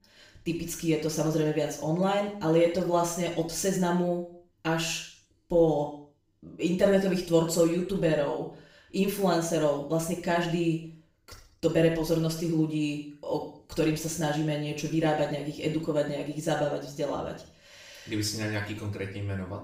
typicky je to samozrejme viac online, ale je to vlastne od seznamu až po internetových tvorcov, youtuberov influencerov, vlastne každý, kto bere pozornosť tých ľudí, o ktorým sa snažíme niečo vyrábať, nejakých edukovať, nejakých zabávať, vzdelávať. Kdyby si mňa nejaký konkrétne